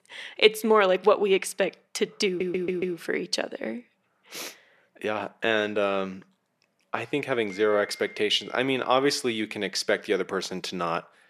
it's more like what we expect to do for each other. Yeah. And, um, I think having zero expectations, I mean, obviously, you can expect the other person to not,